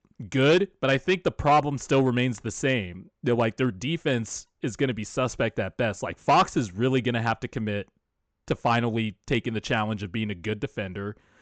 good, but I think the problem still remains the same. They're like, their defense is going to be suspect at best. Like, Fox is really going to have to commit to finally taking the challenge of being a good defender.